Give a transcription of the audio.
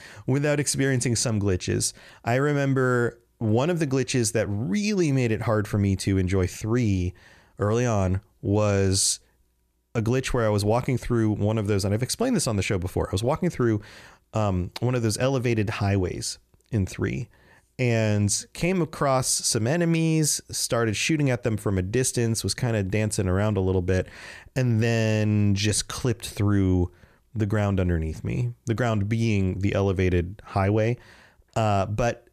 without experiencing some glitches. I remember one of the glitches that really made it hard for me to enjoy three early on was a glitch where I was walking through one of those, and I've explained this on the show before, I was walking through um, one of those elevated highways in three. And came across some enemies, started shooting at them from a distance, was kind of dancing around a little bit, and then just clipped through the ground underneath me, the ground being the elevated highway. Uh, but